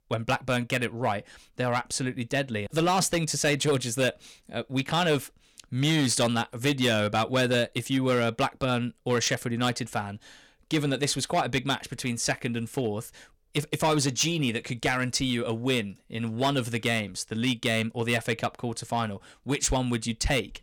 when Blackburn get it right, they are absolutely deadly. The last thing to say, George, is that uh, we kind of mused on that video about whether if you were a blackburn or a sheffield united fan, given that this was quite a big match between second and fourth, if, if i was a genie that could guarantee you a win in one of the games, the league game or the fa cup quarter-final, which one would you take